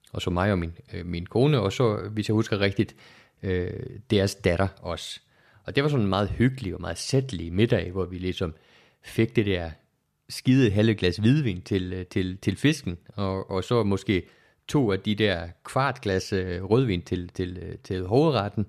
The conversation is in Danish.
og så mig og min, øh, min kone, og så hvis jeg husker rigtigt øh, deres datter også. Og det var sådan en meget hyggelig og meget sættelig middag, hvor vi ligesom fik det der skide halvglas hvidvin til til til fisken og, og så måske to af de der kvartglas rødvin til til til hovedretten